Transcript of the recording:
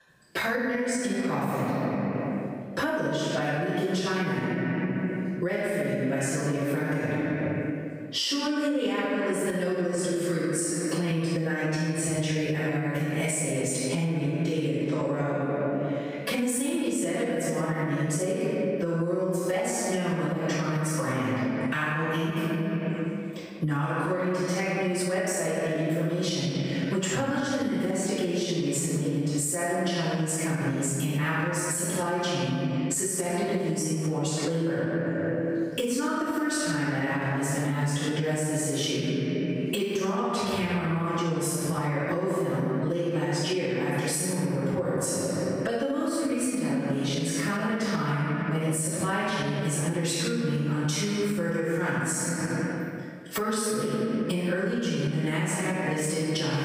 Partners in Profit. Published by Week in China. Read for you by Sylvia Franca. Surely the apple is the noblest of fruits, claimed the 19th century American essayist Henry David Thoreau. Can the same be said of its modern namesake? the world's best known electronics brand apple inc not according to tech news website the information which published an investigation recently into seven chinese companies in apple's supply chain suspected of using forced labor it's not the first time that apple has been asked to address this issue it dropped camera module supplier ofilm late last year after similar reports But the most recent allegations come at a time when its supply chain is under scrutiny on two further fronts. Firstly, in early June, the NASDAQ listed